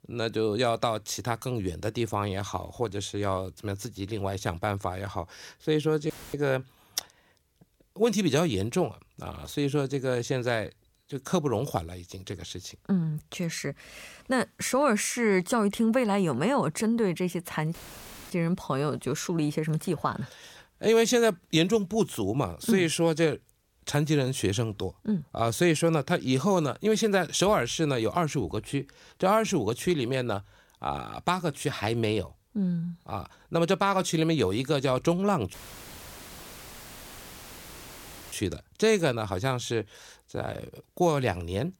那就要到其他更远的地方也好，或者是要怎么样自己另外想办法也好。所以说这个问题比较严重啊啊！所以说这个现在就刻不容缓了，已经这个事情。嗯，确实。那首尔市教育厅未来有没有针对这些残疾人朋友就树立一些什么计划呢？因为现在严重不足嘛，所以说这残疾人学生多，嗯啊，所以说呢，他以后呢，因为现在首尔市呢有二十五个区，这二十五个区里面呢。啊、呃，八个区还没有，嗯，啊，那么这八个区里面有一个叫中浪区的，这个呢好像是在过两年